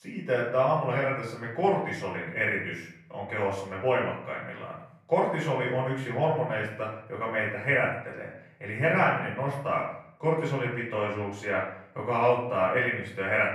että aamulla herätessämme kortisolin eritys on kehossamme voimakkaimmillaan. Kortisoli on yksi hormoneista, joka meitä herättelee. Eli herääminen nostaa kortisolipitoisuuksia, joka auttaa elimistöä